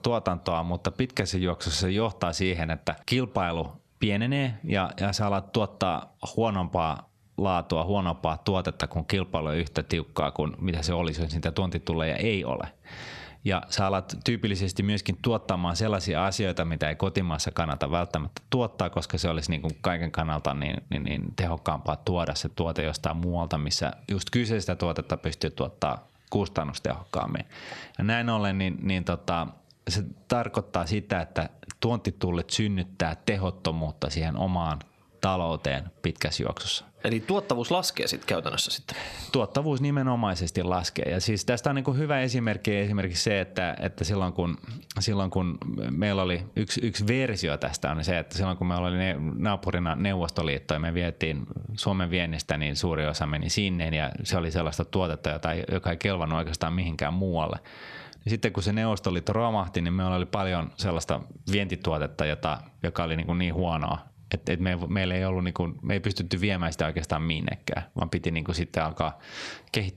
tuotantoa, mutta pitkässä juoksussa se johtaa siihen, että kilpailu pienenee ja, ja sä alat tuottaa huonompaa laatua, huonompaa tuotetta, kun kilpailu on yhtä tiukkaa kuin mitä se olisi, jos niitä ja ei ole. Ja sä alat tyypillisesti myöskin tuottamaan sellaisia asioita, mitä ei kotimaassa kannata välttämättä tuottaa, koska se olisi niin kuin kaiken kannalta niin, niin, niin tehokkaampaa tuoda se tuote jostain muualta, missä just kyseistä tuotetta pystyy tuottaa kustannustehokkaammin. Ja näin ollen niin, niin, tota, se tarkoittaa sitä, että tuontitullit synnyttää tehottomuutta siihen omaan talouteen pitkässä juoksussa. Eli tuottavuus laskee sitten käytännössä sitten? Tuottavuus nimenomaisesti laskee. Ja siis tästä on niinku hyvä esimerkki. Esimerkiksi se, että, että silloin, kun, silloin kun meillä oli, yksi, yksi versio tästä on niin se, että silloin kun meillä oli naapurina Neuvostoliitto ja me vietiin Suomen viennistä, niin suuri osa meni sinne ja se oli sellaista tuotetta, jota ei, joka ei kelvannut oikeastaan mihinkään muualle. Ja sitten kun se Neuvostoliitto romahti, niin meillä oli paljon sellaista vientituotetta, jota, joka oli niin, kuin niin huonoa, että, että meillä ei ollut niin kuin, me ei pystytty viemään sitä oikeastaan minnekään, vaan piti niin kuin sitten alkaa